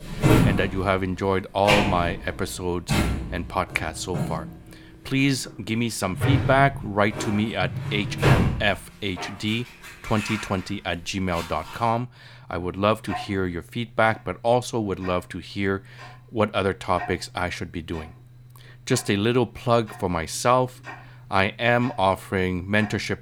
and that you have enjoyed all my episodes and podcasts so far. Please give me some feedback. Write to me at hmfhd2020 at gmail.com. I would love to hear your feedback, but also would love to hear what other topics I should be doing. Just a little plug for myself I am offering mentorship